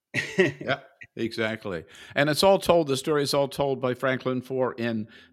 exactly. And it's all told the story is all told by Franklin 4 in